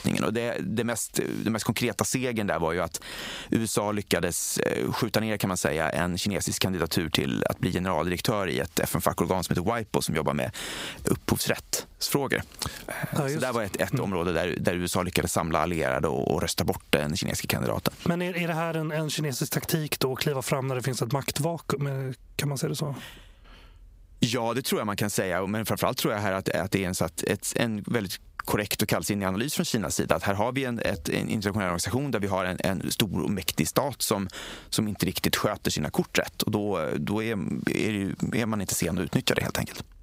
Den det mest, det mest konkreta segern där var ju att USA lyckades skjuta ner, kan man säga, en kinesisk kandidatur till att bli generaldirektör i ett FN-fackorgan som heter WIPO som jobbar med upphovsrättsfrågor. Det ja, var ett, ett område där, där USA lyckades samla allierade och, och rösta bort den kinesiska kandidaten. Men är, är det här en, en kinesisk taktik då, att kliva fram när det finns ett maktvakuum? Kan man säga det så? Ja, det tror jag man kan säga. Men framförallt tror jag här att, att det är en, så att, ett, en väldigt korrekt och kallsinnig analys från Kinas sida. Att här har vi en, ett, en internationell organisation där vi har en, en stor och mäktig stat som, som inte riktigt sköter sina kort rätt. Då, då är, är, det ju, är man inte sen att utnyttja det helt enkelt.